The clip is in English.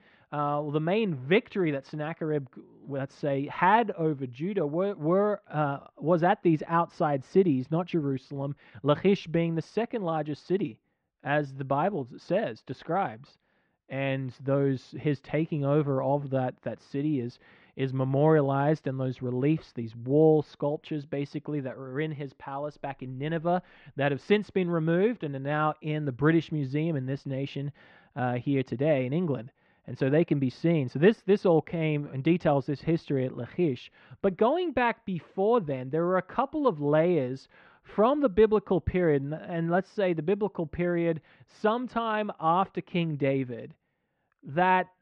uh, the main victory that Sennacherib let's say had over Judah were, were uh, was at these outside cities not Jerusalem Lachish being the second largest city as the bible says describes and those his taking over of that that city is is memorialized in those reliefs these wall sculptures basically that were in his palace back in Nineveh that have since been removed and are now in the British Museum in this nation uh, here today in England and so they can be seen. So this this all came and details this history at Lachish. But going back before then, there were a couple of layers from the biblical period, and let's say the biblical period, sometime after King David, that